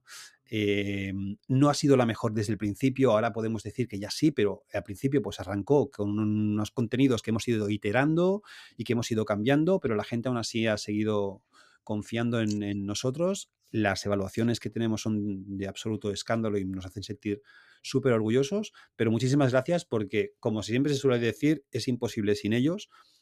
Eh, no ha sido la mejor desde el principio, ahora podemos decir que ya sí, pero al principio pues arrancó con unos contenidos que hemos ido iterando y que hemos ido cambiando, pero la gente aún así ha seguido confiando en, en nosotros. Las evaluaciones que tenemos son de absoluto escándalo y nos hacen sentir súper orgullosos, pero muchísimas gracias porque como siempre se suele decir, es imposible sin ellos,